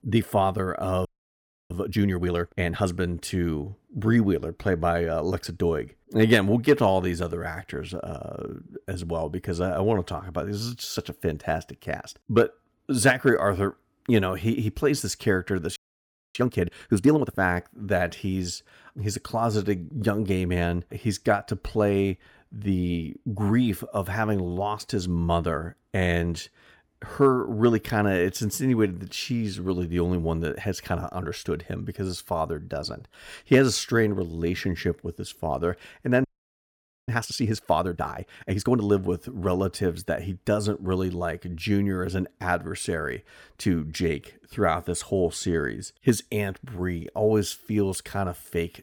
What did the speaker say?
the father of Junior Wheeler and husband to Bree Wheeler, played by uh, Alexa Doig. And again, we'll get to all these other actors uh, as well because I, I want to talk about this. this is just such a fantastic cast. But Zachary Arthur, you know, he he plays this character, this young kid who's dealing with the fact that he's he's a closeted young gay man. He's got to play the grief of having lost his mother and. Her really kind of—it's insinuated that she's really the only one that has kind of understood him because his father doesn't. He has a strained relationship with his father, and then has to see his father die. And he's going to live with relatives that he doesn't really like. Junior is an adversary to Jake throughout this whole series. His aunt Bree always feels kind of fake